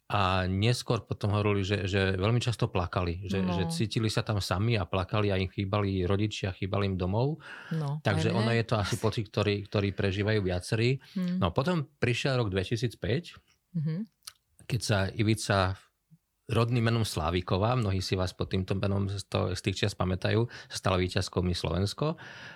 a neskôr potom hovorili, že, že veľmi často plakali, že, no. že cítili sa tam sami a plakali a im chýbali rodičia, chýbali im domov. No, Takže herne. ono je to asi pocit, ktorý, ktorý prežívajú viacerí. Mm. No potom prišiel rok 2005 mm-hmm. Keď sa Ivica rodným menom Sláviková, mnohí si vás pod týmto menom z tých čias pamätajú, stala víťazkou My Slovensko,